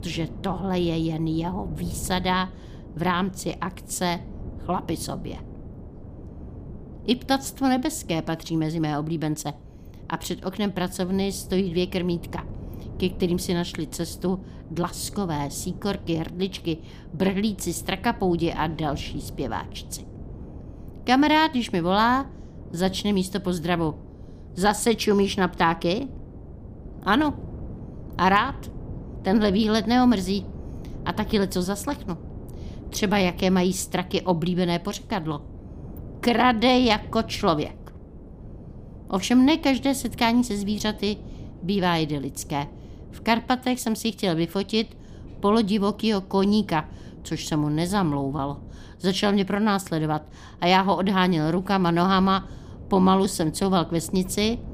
tohle je jen jeho výsada v rámci akce chlapi sobě. I ptactvo nebeské patří mezi mé oblíbence a před oknem pracovny stojí dvě krmítka, ke kterým si našli cestu dlaskové, síkorky, hrdličky, brhlíci, strakapoudě a další zpěváčci. Kamarád, když mi volá, začne místo pozdravu. Zase čumíš na ptáky? Ano. A rád? Tenhle výhled neomrzí. A taky co zaslechnu. Třeba jaké mají straky oblíbené pořekadlo. Krade jako člověk. Ovšem ne každé setkání se zvířaty bývá idylické. V Karpatech jsem si chtěl vyfotit polodivokýho koníka, což se mu nezamlouval. Začal mě pronásledovat a já ho odháněl rukama, nohama, pomalu jsem couval k vesnici